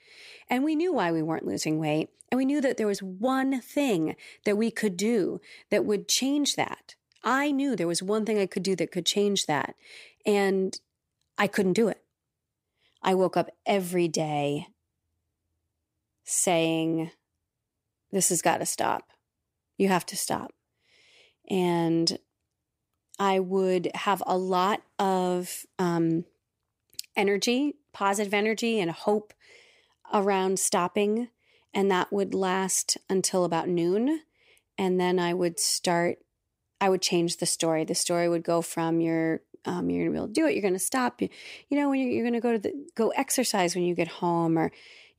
and we knew why we weren't losing weight. And we knew that there was one thing that we could do that would change that. I knew there was one thing I could do that could change that. And I couldn't do it. I woke up every day saying this has got to stop you have to stop and i would have a lot of um, energy positive energy and hope around stopping and that would last until about noon and then i would start i would change the story the story would go from your, um, you're you're going to be able to do it you're going to stop you, you know when you're, you're going to go to the, go exercise when you get home or